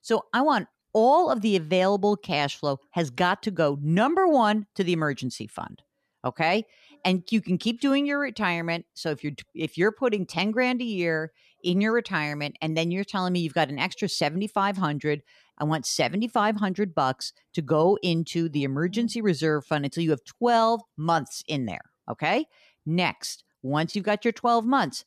So I want all of the available cash flow has got to go number one to the emergency fund, okay? And you can keep doing your retirement. So if you're if you're putting ten grand a year in your retirement, and then you're telling me you've got an extra seven thousand five hundred. I want 7500 bucks to go into the emergency reserve fund until you have 12 months in there, okay? Next, once you've got your 12 months,